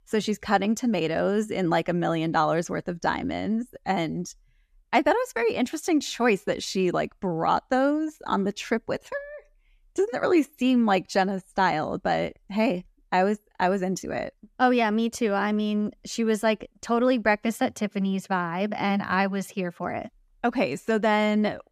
So she's cutting tomatoes in like a million dollars worth of diamonds and I thought it was a very interesting choice that she like brought those on the trip with her. Doesn't really seem like Jenna's style, but hey, I was I was into it. Oh yeah, me too. I mean, she was like totally breakfast at Tiffany's vibe and I was here for it. Okay, so then